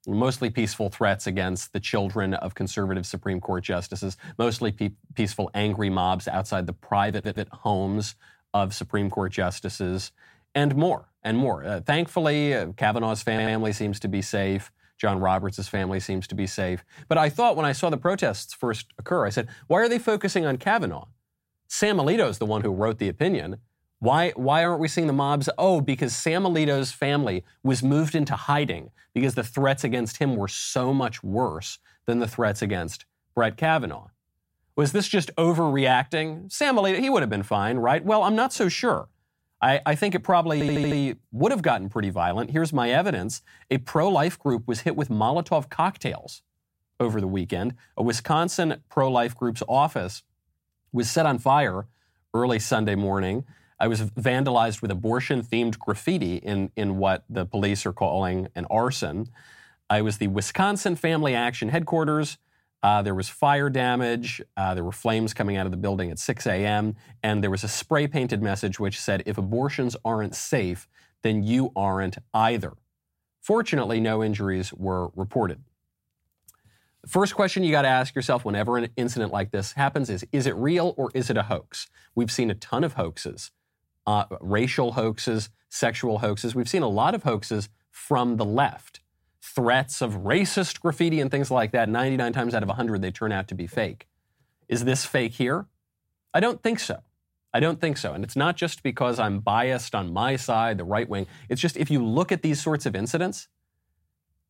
mostly peaceful threats against the children of conservative Supreme Court justices, mostly pe- peaceful angry mobs outside the private homes of Supreme Court justices. And more and more. Uh, thankfully, uh, Kavanaugh's family seems to be safe. John Roberts's family seems to be safe. But I thought when I saw the protests first occur, I said, "Why are they focusing on Kavanaugh? Sam Alito is the one who wrote the opinion. Why why aren't we seeing the mobs? Oh, because Sam Alito's family was moved into hiding because the threats against him were so much worse than the threats against Brett Kavanaugh. Was this just overreacting? Sam Alito—he would have been fine, right? Well, I'm not so sure." I think it probably would have gotten pretty violent. Here's my evidence. A pro life group was hit with Molotov cocktails over the weekend. A Wisconsin pro life group's office was set on fire early Sunday morning. I was vandalized with abortion themed graffiti in, in what the police are calling an arson. I was the Wisconsin Family Action Headquarters. Uh, there was fire damage uh, there were flames coming out of the building at 6 a.m and there was a spray painted message which said if abortions aren't safe then you aren't either fortunately no injuries were reported the first question you got to ask yourself whenever an incident like this happens is is it real or is it a hoax we've seen a ton of hoaxes uh, racial hoaxes sexual hoaxes we've seen a lot of hoaxes from the left threats of racist graffiti and things like that 99 times out of 100 they turn out to be fake is this fake here i don't think so i don't think so and it's not just because i'm biased on my side the right wing it's just if you look at these sorts of incidents